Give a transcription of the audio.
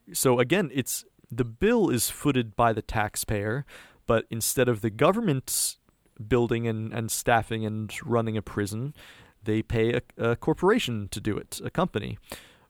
So, again, it's the bill is footed by the taxpayer. But instead of the government's building and, and staffing and running a prison they pay a, a corporation to do it a company